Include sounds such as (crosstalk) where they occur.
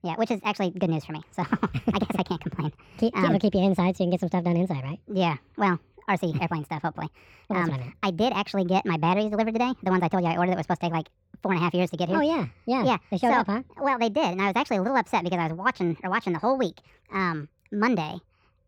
Yeah, which is actually good news for me. So (laughs) I guess I can't complain. Um, keep, keep, it'll keep you inside so you can get some stuff done inside, right? Yeah. Well, RC airplane (laughs) stuff, hopefully. Well, um, that's what I meant. I did actually get my batteries delivered today. The ones I told you I ordered that were supposed to take like four and a half years to get here. Oh, yeah. Yeah. Yeah. They showed so, up, huh? Well, they did. And I was actually a little upset because I was watching or watching the whole week um, Monday.